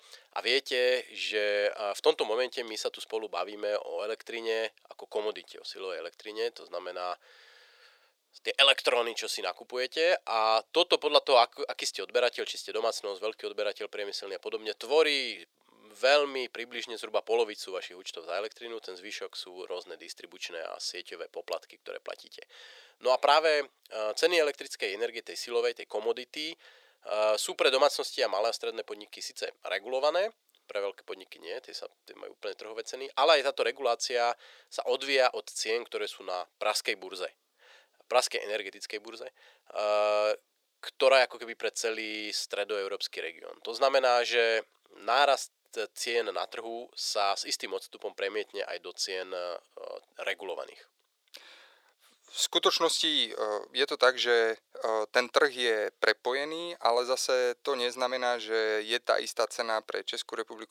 A viete, že v tomto momente my sa tu spolu bavíme o elektrine ako komodite, o silovej elektrine. To znamená, tie elektróny, čo si nakupujete a toto podľa toho, ak, aký ste odberateľ, či ste domácnosť, veľký odberateľ priemyselný a podobne, tvorí veľmi približne zhruba polovicu vašich účtov za elektrínu, ten zvyšok sú rôzne distribučné a sieťové poplatky, ktoré platíte. No a práve ceny elektrickej energie, tej silovej, tej komodity, sú pre domácnosti a malé a stredné podniky síce regulované, pre veľké podniky nie, tie, sa, tie majú úplne trhové ceny, ale aj táto regulácia sa odvíja od cien, ktoré sú na praskej burze. Praskej energetickej burze, ktorá je ako keby pre celý stredoeurópsky región. To znamená, že nárast cien na trhu sa s istým odstupom premietne aj do cien regulovaných v skutočnosti je to tak, že ten trh je prepojený, ale zase to neznamená, že je tá istá cena pre Českú